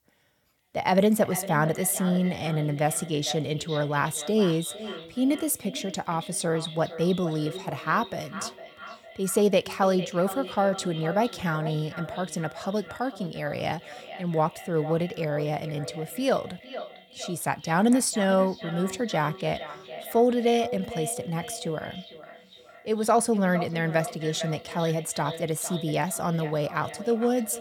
The evidence that was found at the scene and an investigation into her last days painted this picture to officers what they believe had happened. They say that Kelly drove her car to a nearby county and parked in a public parking area and walked through a wooded area and into a field. She sat down in the snow, removed her jacket, folded it, and placed it next to her. It was also learned in their investigation that Kelly had stopped at a CVS on the way out to the woods,